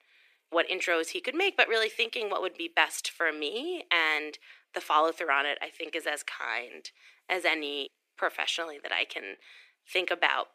what intros he could make but really thinking what would be best for me and the follow-through on it i think is as kind as any professionally that i can think about